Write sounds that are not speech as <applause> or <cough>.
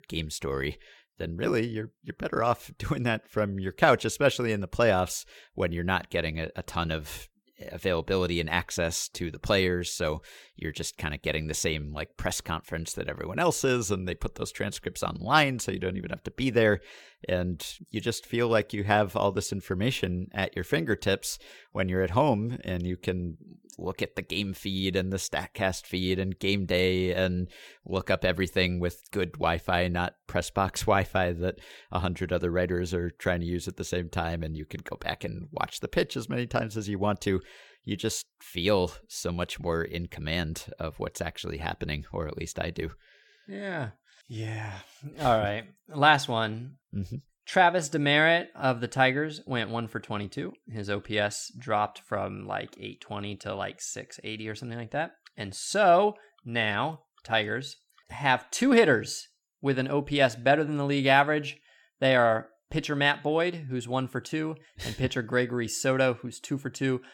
game story, then really you're you're better off doing that from your couch, especially in the playoffs when you're not getting a, a ton of availability and access to the players. So you're just kind of getting the same like press conference that everyone else is, and they put those transcripts online, so you don't even have to be there. And you just feel like you have all this information at your fingertips when you're at home and you can look at the game feed and the StatCast feed and game day and look up everything with good Wi Fi, not press box Wi Fi that a hundred other writers are trying to use at the same time. And you can go back and watch the pitch as many times as you want to. You just feel so much more in command of what's actually happening, or at least I do. Yeah yeah all right last one mm-hmm. travis demeritt of the tigers went one for 22 his ops dropped from like 820 to like 680 or something like that and so now tigers have two hitters with an ops better than the league average they are pitcher matt boyd who's one for two and pitcher <laughs> gregory soto who's two for two